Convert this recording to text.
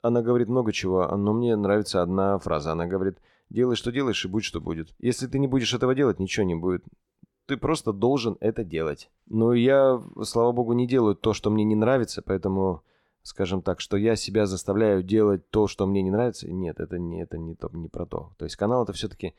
она говорит много чего, но мне нравится одна фраза. Она говорит, делай, что делаешь, и будь, что будет. Если ты не будешь этого делать, ничего не будет. Ты просто должен это делать. Но я, слава богу, не делаю то, что мне не нравится. Поэтому, скажем так, что я себя заставляю делать то, что мне не нравится, нет, это не, это не, то, не про то. То есть канал это все-таки...